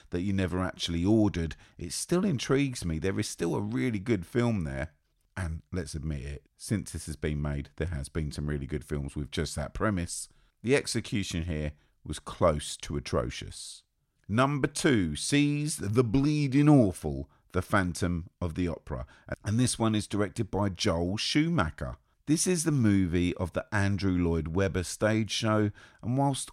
that you never actually ordered, it still intrigues me. There is still a really good film there. And let's admit it, since this has been made, there has been some really good films with just that premise. The execution here was close to atrocious. Number two sees the bleeding awful, the Phantom of the Opera. And this one is directed by Joel Schumacher. This is the movie of the Andrew Lloyd Webber stage show and whilst